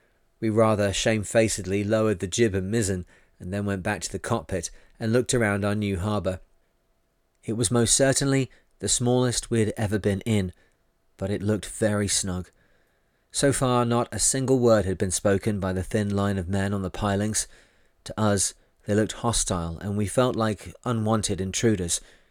we rather shamefacedly lowered the jib and mizzen and then went back to the cockpit and looked around our new harbour it was most certainly the smallest we had ever been in but it looked very snug. so far not a single word had been spoken by the thin line of men on the pilings to us. They looked hostile and we felt like unwanted intruders.